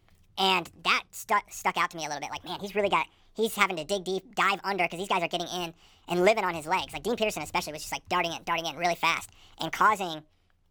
and that stu- stuck out to me a little bit like, man, he's really got to, he's having to dig deep, dive under because these guys are getting in and living on his legs. Like, Dean Peterson, especially, was just like darting in, darting in really fast and causing